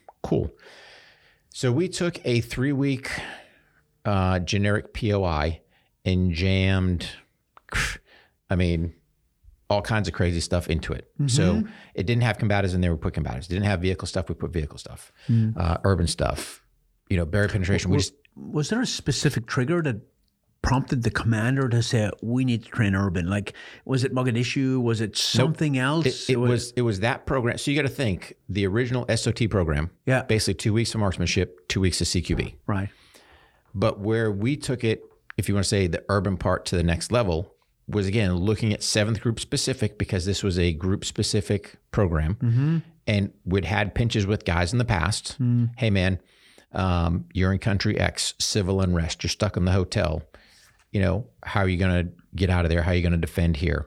cool so we took a three week uh, generic poi and jammed i mean all kinds of crazy stuff into it mm-hmm. so it didn't have combatants and they were put combatants didn't have vehicle stuff we put vehicle stuff mm. uh urban stuff you know, barrier penetration. Were, we just, was there a specific trigger that prompted the commander to say, "We need to train urban"? Like, was it an issue? Was it something nope. else? It, it was, was. It was that program. So you got to think the original SOT program. Yeah. Basically, two weeks of marksmanship, two weeks of CQB. Right. But where we took it, if you want to say the urban part to the next level, was again looking at seventh group specific because this was a group specific program, mm-hmm. and we'd had pinches with guys in the past. Mm. Hey, man. Um, you're in country X, civil unrest. You're stuck in the hotel. You know how are you going to get out of there? How are you going to defend here?